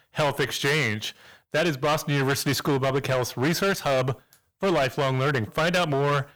Health Exchange. That is Boston University School of Public Health's Resource Hub for Lifelong Learning. Find out more.